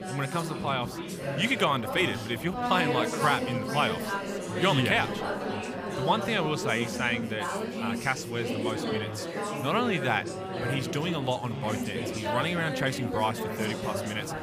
And when it comes to the playoffs, you could go undefeated, but if you're playing like crap in the playoffs, you're on the yeah. couch. The one thing I will say, he's saying that uh, Castle wears the most minutes. Not only that. But he's doing a lot on both ends. He's running around chasing Bryce for 30 plus minutes,